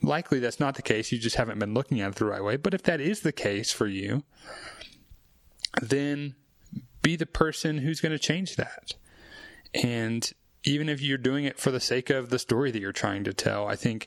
likely that's not the case you just haven't been looking at it the right way but if that is the case for you then be the person who's going to change that and even if you're doing it for the sake of the story that you're trying to tell i think